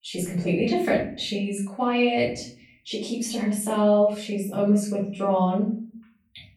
she's completely different. She's quiet, she keeps to herself, she's almost withdrawn.